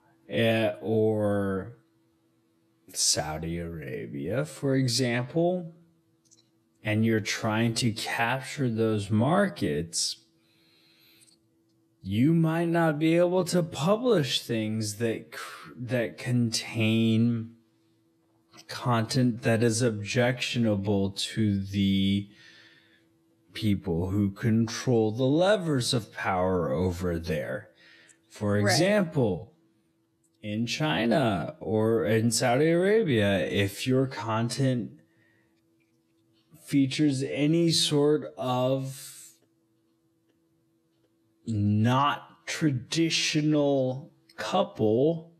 or saudi arabia for example and you're trying to capture those markets you might not be able to publish things that that contain content that is objectionable to the people who control the levers of power over there. For right. example, in China or in Saudi Arabia, if your content features any sort of not traditional couple